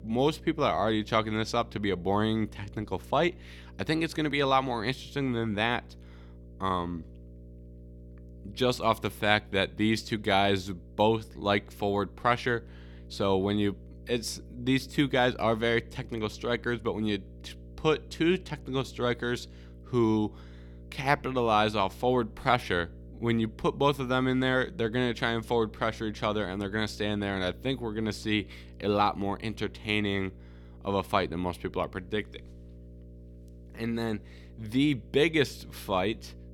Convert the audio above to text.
Most people are already chalking this up to be a boring technical fight. I think it's going to be a lot more interesting than that. Um, just off the fact that these two guys both like forward pressure. So when you. It's these two guys are very technical strikers, but when you t- put two technical strikers who capitalize off forward pressure, when you put both of them in there, they're gonna try and forward pressure each other, and they're gonna stay in there. And I think we're gonna see a lot more entertaining of a fight than most people are predicting. And then the biggest fight